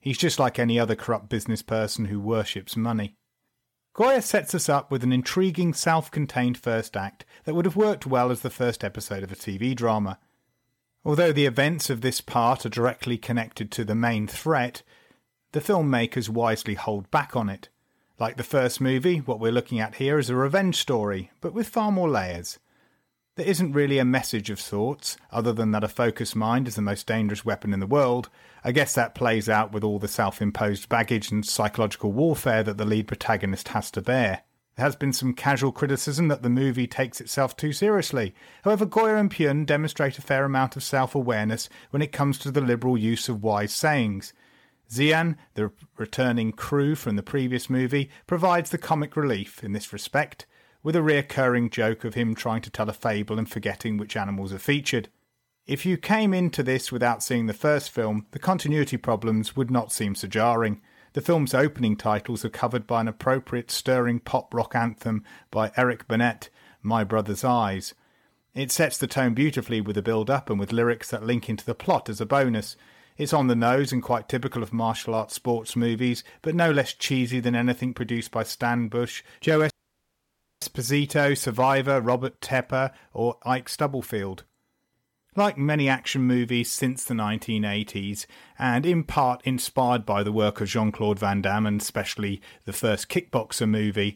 He's just like any other corrupt business person who worships money. Goya sets us up with an intriguing, self-contained first act that would have worked well as the first episode of a TV drama. Although the events of this part are directly connected to the main threat, the filmmakers wisely hold back on it. Like the first movie, what we're looking at here is a revenge story, but with far more layers. There isn't really a message of sorts other than that a focused mind is the most dangerous weapon in the world. I guess that plays out with all the self imposed baggage and psychological warfare that the lead protagonist has to bear. There has been some casual criticism that the movie takes itself too seriously. However, Goya and Pyun demonstrate a fair amount of self awareness when it comes to the liberal use of wise sayings. Xian, the returning crew from the previous movie, provides the comic relief in this respect with a recurring joke of him trying to tell a fable and forgetting which animals are featured. If you came into this without seeing the first film, the continuity problems would not seem so jarring. The film's opening titles are covered by an appropriate stirring pop rock anthem by Eric Burnett, My Brother's Eyes. It sets the tone beautifully with a build-up and with lyrics that link into the plot as a bonus. It's on the nose and quite typical of martial arts sports movies, but no less cheesy than anything produced by Stan Bush, Joe Esposito, Survivor, Robert Tepper, or Ike Stubblefield. Like many action movies since the 1980s, and in part inspired by the work of Jean Claude Van Damme and especially the first kickboxer movie,